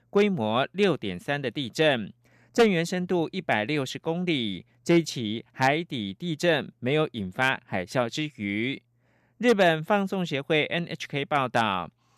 规模六点三的地震，震源深度一百六十公里。这起海底地震没有引发海啸之余，日本放送协会 N H K 报道。